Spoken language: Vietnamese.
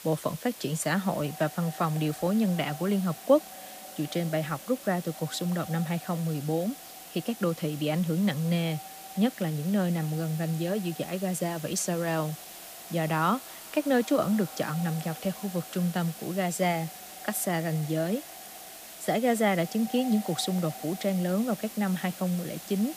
Bộ phận Phát triển Xã hội và Văn phòng Điều phối Nhân đạo của Liên Hợp Quốc dựa trên bài học rút ra từ cuộc xung đột năm 2014 khi các đô thị bị ảnh hưởng nặng nề, nhất là những nơi nằm gần ranh giới giữa giải Gaza và Israel. Do đó, các nơi trú ẩn được chọn nằm dọc theo khu vực trung tâm của Gaza, cách xa ranh giới. Xã Gaza đã chứng kiến những cuộc xung đột vũ trang lớn vào các năm 2009,